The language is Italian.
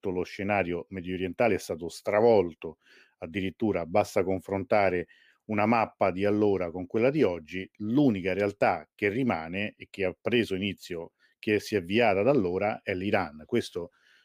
lo scenario mediorientale è stato stravolto, addirittura basta confrontare una mappa di allora con quella di oggi, l'unica realtà che rimane e che ha preso inizio che si è avviata da allora è l'Iran. Questo è...